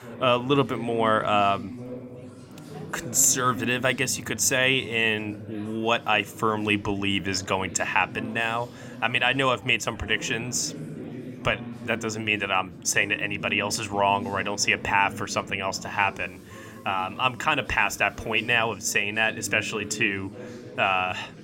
a little bit more um, conservative, I guess you could say, in what I firmly believe is going to happen now. I mean, I know I've made some predictions, but that doesn't mean that I'm saying that anybody else is wrong or I don't see a path for something else to happen. Um, I'm kind of past that point now of saying that, especially to. Uh,